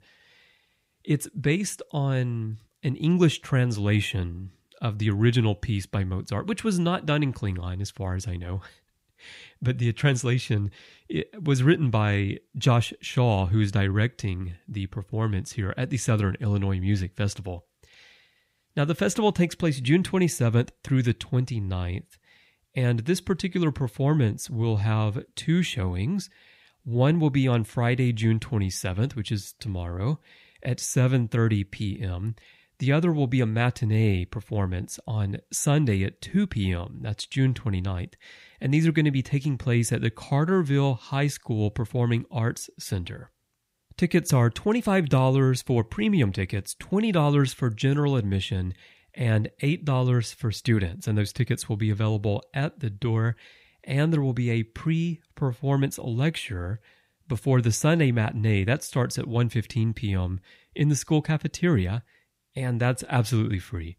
It's based on an English translation of the original piece by Mozart, which was not done in Klingon, as far as I know. But the translation it was written by Josh Shaw, who's directing the performance here at the Southern Illinois Music Festival. Now, the festival takes place June 27th through the 29th and this particular performance will have two showings one will be on friday june 27th which is tomorrow at 7.30 p.m the other will be a matinee performance on sunday at 2 p.m that's june 29th and these are going to be taking place at the carterville high school performing arts center tickets are $25 for premium tickets $20 for general admission and $8 for students and those tickets will be available at the door and there will be a pre-performance lecture before the sunday matinee that starts at 1.15 p.m. in the school cafeteria and that's absolutely free.